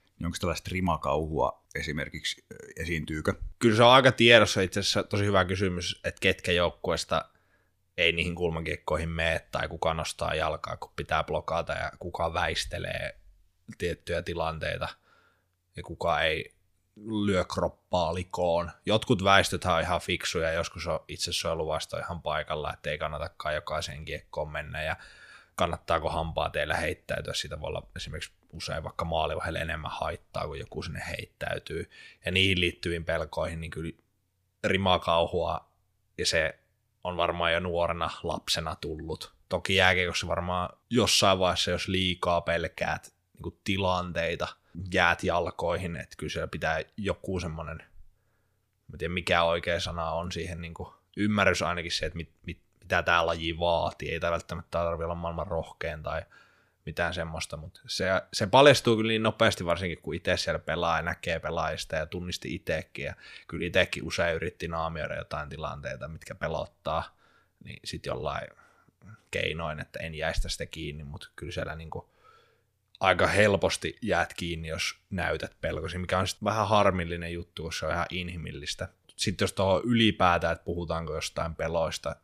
Niin onko tällaista rimakauhua esimerkiksi esiintyykö? Kyllä se on aika tiedossa itse asiassa, tosi hyvä kysymys, että ketkä joukkueesta ei niihin kulmakiekkoihin mene tai kuka nostaa jalkaa, kun pitää blokata ja kuka väistelee tiettyjä tilanteita ja kuka ei lyö kroppaa likoon. Jotkut väistöt on ihan fiksuja, joskus on itse asiassa ollut ihan paikalla, ettei kannatakaan jokaisen kiekkoon mennä. Ja kannattaako hampaa teillä heittäytyä, siitä voi olla esimerkiksi usein vaikka maalivahella enemmän haittaa, kun joku sinne heittäytyy, ja niihin liittyviin pelkoihin niin kyllä rimaa kauhua. ja se on varmaan jo nuorena lapsena tullut. Toki jos varmaan jossain vaiheessa jos liikaa pelkäät niin tilanteita, jäät jalkoihin, että kyllä siellä pitää joku semmoinen, en mikä oikea sana on siihen, niin kuin ymmärrys ainakin se, että mitä mit mitä tämä laji vaatii, ei tämä välttämättä olla maailman rohkein tai mitään semmoista, mutta se, se, paljastuu kyllä niin nopeasti, varsinkin kun itse siellä pelaa ja näkee pelaajista ja tunnisti itsekin ja kyllä itsekin usein yritti naamioida jotain tilanteita, mitkä pelottaa, niin sitten jollain keinoin, että en jäistä sitä kiinni, mutta kyllä siellä niinku aika helposti jäät kiinni, jos näytät pelkosi, mikä on sitten vähän harmillinen juttu, jos se on ihan inhimillistä. Sitten jos tuohon ylipäätään, että puhutaanko jostain peloista,